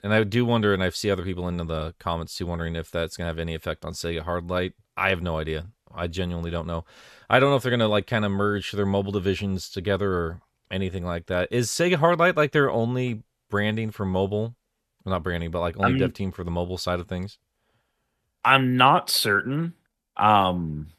and I do wonder, and I see other people in the comments too wondering if that's gonna have any effect on Sega Hardlight. I have no idea. I genuinely don't know. I don't know if they're gonna like kind of merge their mobile divisions together or anything like that. Is Sega Hardlight like their only branding for mobile? Well, not branding, but like only I'm, dev team for the mobile side of things. I'm not certain. Um,